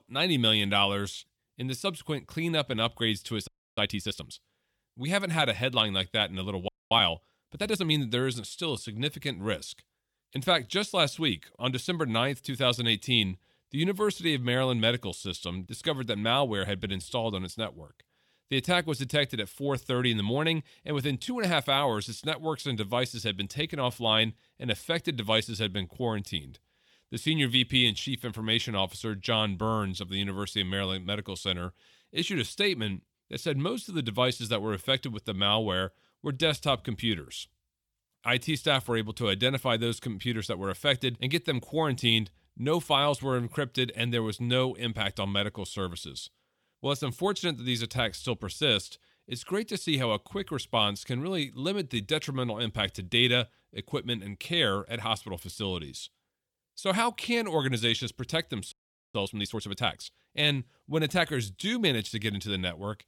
$90 million. In the subsequent cleanup and upgrades to its IT systems, We haven't had a headline like that in a little while, but that doesn't mean that there isn't still a significant risk. In fact, just last week, on December 9, 2018, the University of Maryland Medical System discovered that malware had been installed on its network. The attack was detected at 4:30 in the morning, and within two and a half hours, its networks and devices had been taken offline and affected devices had been quarantined. The Senior VP and Chief Information Officer John Burns of the University of Maryland Medical Center issued a statement that said most of the devices that were affected with the malware were desktop computers. IT staff were able to identify those computers that were affected and get them quarantined. No files were encrypted, and there was no impact on medical services. While well, it's unfortunate that these attacks still persist, it's great to see how a quick response can really limit the detrimental impact to data, equipment, and care at hospital facilities. So how can organizations protect themselves from these sorts of attacks? And when attackers do manage to get into the network,